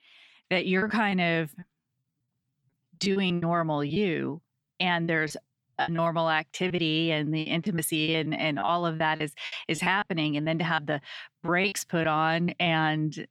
that you're kind of doing normal you and there's a normal activity and the intimacy and, and all of that is is happening and then to have the breaks put on and